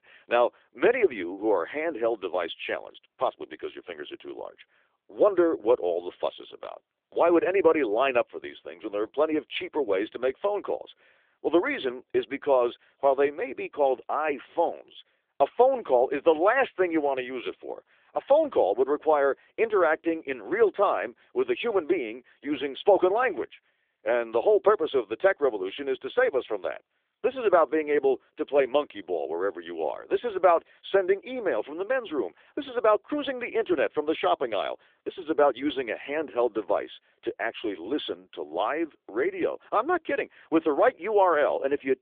Now, many of you who are handheld device challenged, possibly because your fingers are too large, wonder what all the fuss is about. Why would anybody line up for these things when there are plenty of cheaper ways to make phone calls? Well, the reason is because while they may be called iPhones, a phone call is the last thing you want to use it for. A phone call would require interacting in real time with a human being using spoken language. And the whole purpose of the tech revolution is to save us from that. This is about being able to play monkey ball wherever you are. This is about sending email from the men's room. This is about cruising the internet from the shopping aisle. This is about using a handheld device to actually listen to live radio. I'm not kidding. With the right URL, and if you